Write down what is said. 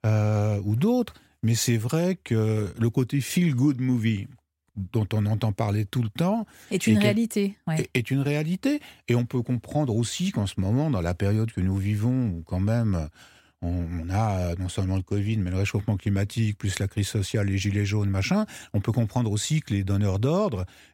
euh, ou d'autres, mais c'est vrai que le côté feel-good movie, dont on entend parler tout le temps, est, et une réalité, ouais. est, est une réalité. Et on peut comprendre aussi qu'en ce moment, dans la période que nous vivons, quand même. On a non seulement le Covid, mais le réchauffement climatique, plus la crise sociale, les gilets jaunes, machin. On peut comprendre aussi que les donneurs d'ordre